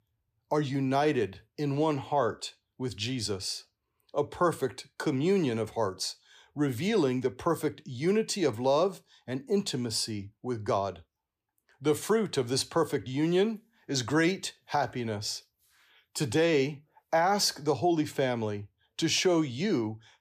are united in one heart with jesus a perfect communion of hearts Revealing the perfect unity of love and intimacy with God. The fruit of this perfect union is great happiness. Today, ask the Holy Family to show you